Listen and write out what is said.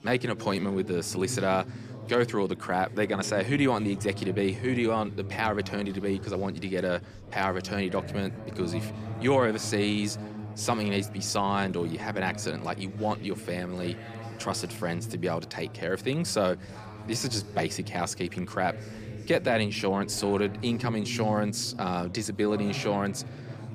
make an appointment with the solicitor, go through all the crap. They're gonna say, Who do you want the executive to be? Who do you want the power of attorney to be? Because I want you to get a power of attorney document. Because if you're overseas, something needs to be signed, or you have an accident, like you want your family or trusted friends to be able to take care of things. So this is just basic housekeeping crap. Get that insurance sorted. Income insurance, uh, disability insurance,